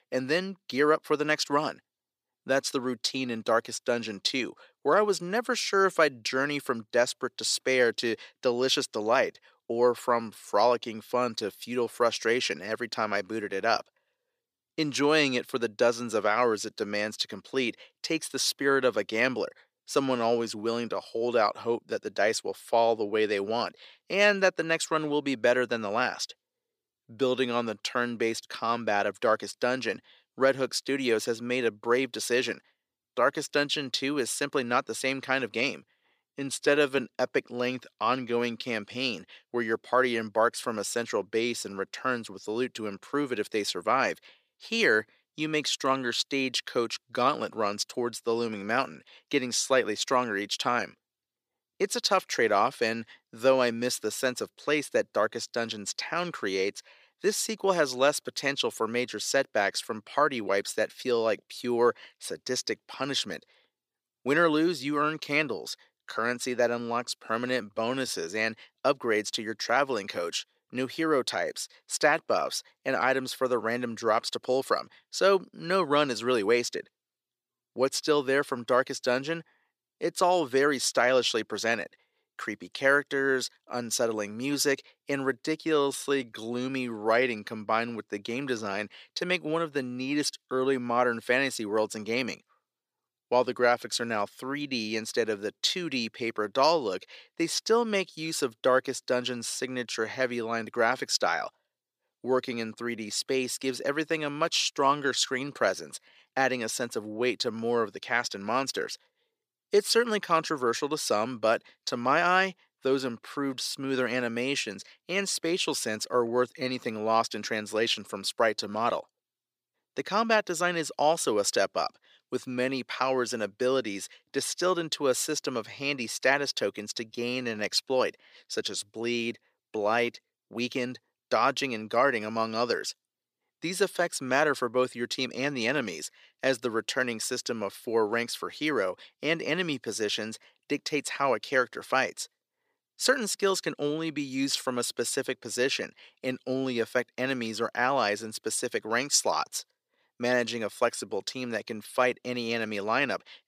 and then gear up for the next run. That's the routine in Darkest Dungeon 2, where I was never sure if I'd journey from desperate despair to delicious delight or from frolicking fun to futile frustration every time I booted it up. Enjoying it for the dozens of hours it demands to complete takes the spirit of a gambler. Someone always willing to hold out hope that the dice will fall the way they want, and that the next run will be better than the last. Building on the turn based combat of Darkest Dungeon, Red Hook Studios has made a brave decision. Darkest Dungeon 2 is simply not the same kind of game. Instead of an epic length, ongoing campaign where your party embarks from a central base and returns with the loot to improve it if they survive, here, you make stronger stagecoach gauntlet runs towards the looming mountain, getting slightly stronger each time. It's a tough trade off, and though I miss the sense of place that Darkest Dungeons Town creates, this sequel has less potential for major setbacks from party wipes that feel like pure, sadistic punishment. Win or lose, you earn candles, currency that unlocks permanent bonuses, and upgrades to your traveling coach. New hero types, stat buffs, and items for the random drops to pull from, so no run is really wasted. What's still there from Darkest Dungeon? It's all very stylishly presented. Creepy characters, unsettling music, and ridiculously gloomy writing combined with the game design to make one of the neatest early modern fantasy worlds in gaming. While the graphics are now 3D instead of the 2D paper doll look, they still make use of Darkest Dungeon's signature heavy lined graphic style. Working in 3D space gives everything a much stronger screen presence, adding a sense of weight to more of the cast and monsters. It's certainly controversial to some, but to my eye, those improved smoother animations and spatial sense are worth anything lost in translation from sprite to model. The combat design is also a step up. With many powers and abilities distilled into a system of handy status tokens to gain and exploit, such as Bleed, Blight, Weakened, Dodging, and Guarding, among others. These effects matter for both your team and the enemies, as the returning system of four ranks for hero and enemy positions dictates how a character fights. Certain skills can only be used from a specific position and only affect enemies or allies in specific rank slots. Managing a flexible team that can fight any enemy lineup,